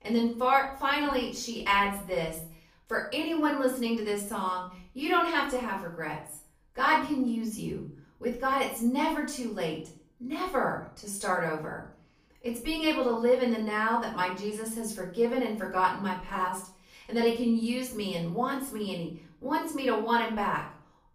And then far, finally, she adds this For anyone listening to this song, you don't have to have regrets. God can use you. With God, it's never too late, never to start over. It's being able to live in the now that my Jesus has forgiven and forgotten my past and that he can use me and wants me and he wants me to want him back.